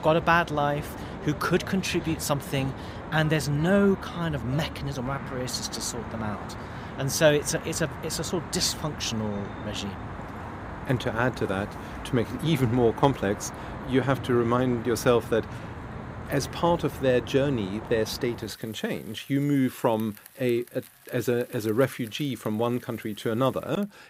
got a bad life, who could contribute something, and there's no kind of mechanism or apparatus to sort them out. And so it's a, it's a it's a sort of dysfunctional regime. And to add to that to make it even more complex you have to remind yourself that as part of their journey their status can change you move from a, a as a as a refugee from one country to another